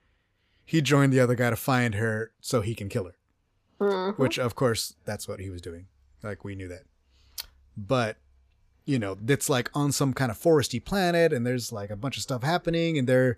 He joined the other guy to find her so he can kill her. Mm-hmm. Which, of course, that's what he was doing. Like, we knew that. But, you know, it's like on some kind of foresty planet, and there's, like, a bunch of stuff happening, and they're,